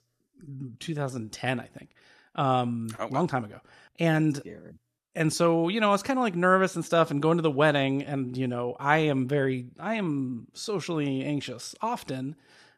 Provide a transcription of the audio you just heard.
I think. Um, oh, well. a long time ago, and. And so, you know, I was kind of like nervous and stuff, and going to the wedding. And you know, I am very, I am socially anxious often. Uh,